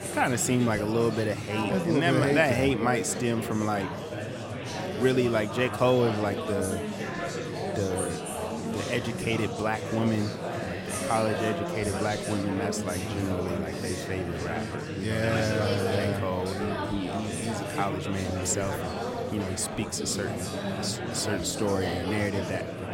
it kinda seemed like a little bit of hate. That's and that, of that, hate that hate might stem from like really like J. Cole is like the the the educated black woman, like the college educated black women, that's like generally like they favorite rapper. You yeah, know what I mean? yeah. J. Cole. He, he, he's a college man himself and you know, he speaks a certain a, a certain story or narrative that